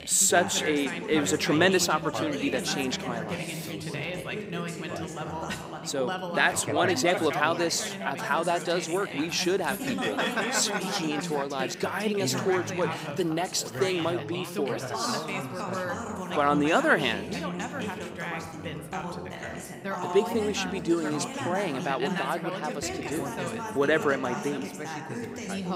such a, it was a tremendous opportunity that changed my life. So that's one example of how, this, of how that does work. We should have people speaking into our lives, guiding us towards what the next thing might be for us. But on the other hand, the big thing we should be doing is praying about what God would have us to do, whatever it might be,